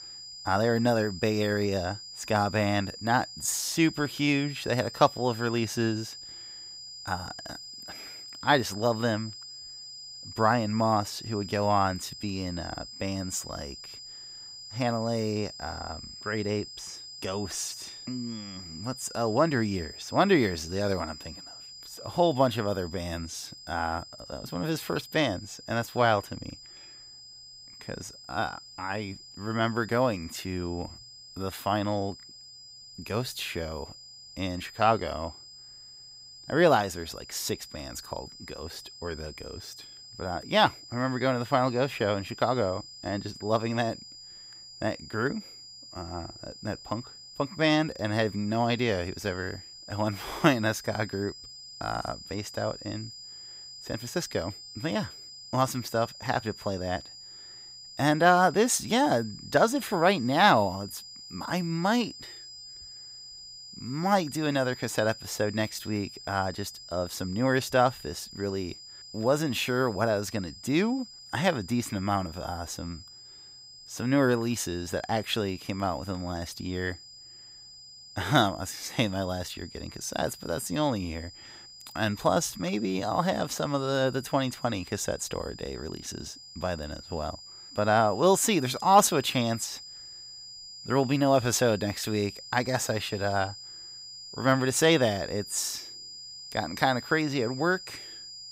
Uh, they're another Bay Area ska band. Not super huge. They had a couple of releases. Uh, I just love them. Brian Moss, who would go on to be in uh, bands like Hanalei, um Great Apes, Ghost. Mm, what's uh, Wonder Years? Wonder Years is the other one I'm thinking of. It's a whole bunch of other bands. Uh, that was one of his first bands, and that's wild to me. Because uh, I remember going to the final ghost show in Chicago. I realize there's like six bands called Ghost or The Ghost. But uh, yeah, I remember going to the final ghost show in Chicago and just loving that that group, uh, that, that punk punk band. And I had no idea he was ever at one point in a ska group uh, based out in San Francisco. But yeah, awesome stuff. Happy to play that. And uh, this, yeah, does it for right now. It's, I might, might do another cassette episode next week uh, just of some newer stuff. This really wasn't sure what I was going to do. I have a decent amount of uh, some, some newer releases that actually came out within the last year. Um, I was going say my last year getting cassettes, but that's the only year. And plus, maybe I'll have some of the, the 2020 Cassette Store Day releases by then as well. But uh, we'll see. There's also a chance there will be no episode next week. I guess I should uh, remember to say that. It's gotten kind of crazy at work.